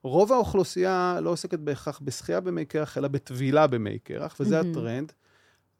רוב האוכלוסייה לא עוסקת בהכרח בשחייה במי קרח, אלא בטבילה במי קרח, וזה mm-hmm. הטרנד.